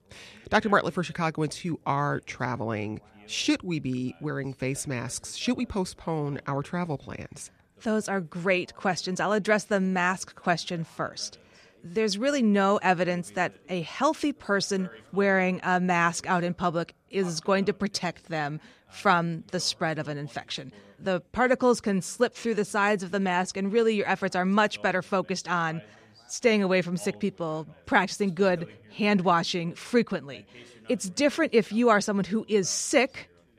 Dr. Bartlett for Chicagoans who are traveling, should we be wearing face masks? Should we postpone our travel plans? Those are great questions. I'll address the mask question first. There's really no evidence that a healthy person wearing a mask out in public is going to protect them from the spread of an infection. The particles can slip through the sides of the mask, and really your efforts are much better focused on staying away from sick people, practicing good hand washing frequently. It's different if you are someone who is sick,